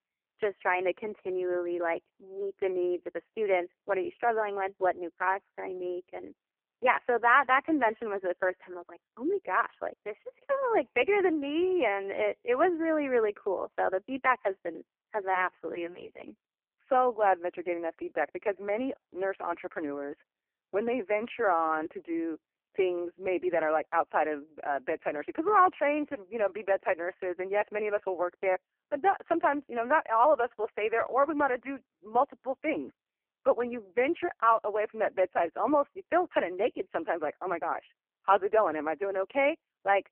just trying to continually like meet the needs of the students. What are you struggling with? What new products can I make? And yeah, so that that convention was the first time I was like, oh my gosh, like this is kind of like bigger than me, and it, it was really really cool. So the feedback has been has been absolutely amazing. So glad that you're getting that feedback because many nurse entrepreneurs, when they venture on to do things, maybe that are like outside of uh, bedside nursing, because we're all trained to you know be bedside nurses, and yes, many of us will work there, but not, sometimes you know not all of us will stay there, or we want to do multiple things. But when you venture out away from that bedside it's almost you feel kind of naked sometimes like oh my gosh how's it going am i doing okay like